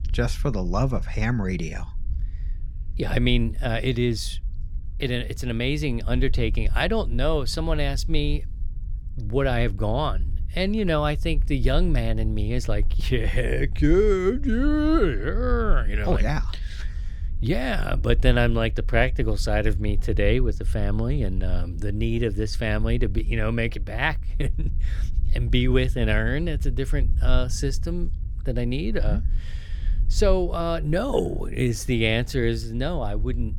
just for the love of ham radio. Yeah, I mean, uh, it is it, it's an amazing undertaking. I don't know. Someone asked me. Would I have gone? And you know, I think the young man in me is like, yeah, kid, yeah, yeah. You know, oh, like, yeah, yeah. But then I'm like the practical side of me today with the family and um, the need of this family to be, you know, make it back and, and be with and earn. It's a different uh, system that I need. Uh, mm-hmm. So, uh, no, is the answer is no, I wouldn't